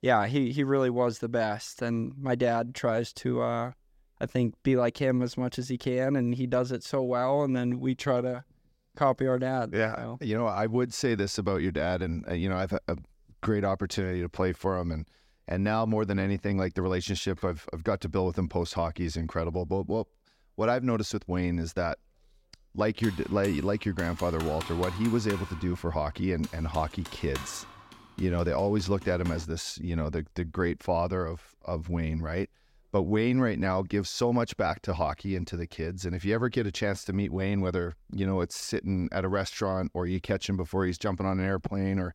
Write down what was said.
yeah, he he really was the best. And my dad tries to, uh, I think, be like him as much as he can, and he does it so well. And then we try to copy our dad yeah you know? you know i would say this about your dad and uh, you know i've had a great opportunity to play for him and and now more than anything like the relationship i've I've got to build with him post hockey is incredible but well, what i've noticed with wayne is that like your like, like your grandfather walter what he was able to do for hockey and and hockey kids you know they always looked at him as this you know the the great father of of wayne right but Wayne right now gives so much back to hockey and to the kids. And if you ever get a chance to meet Wayne, whether you know it's sitting at a restaurant or you catch him before he's jumping on an airplane, or